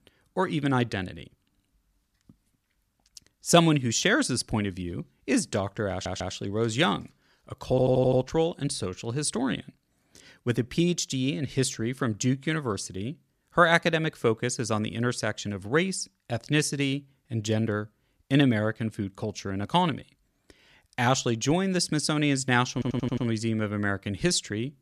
or even identity. Someone who shares this point of view. Is Dr. Ashley Rose Young, a cultural and social historian. With a PhD in history from Duke University, her academic focus is on the intersection of race, ethnicity, and gender in American food culture and economy. Ashley joined the Smithsonian's National Museum of American History